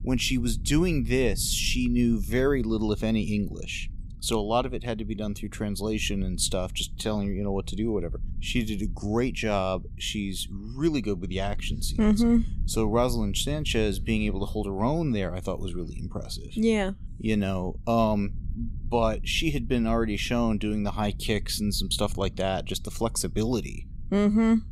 When she was doing this, she knew very little, if any, English. So a lot of it had to be done through translation and stuff. Just telling her, you know what to do, or whatever. She did a great job. She's really good with the action scenes. Mm-hmm. So Rosalind Sanchez being able to hold her own there, I thought was really impressive. Yeah. You know, um, but she had been already shown doing the high kicks and some stuff like that, just the flexibility. Mm-hmm.